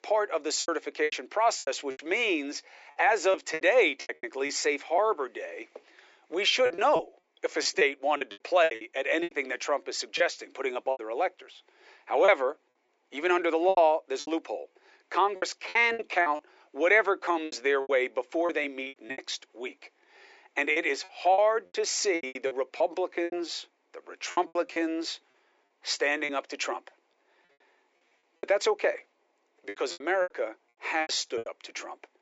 part of the certification process, which means, as of today, technically, Safe Harbor Day, we should know if a state wanted to play at anything that Trump is suggesting, putting up other electors. However, even under the law, there's a loophole. Congress can count whatever comes their way before they meet next week. And it is hard to see the Republicans. The Retrumplicans standing up to Trump. But that's okay, because America has stood up to Trump.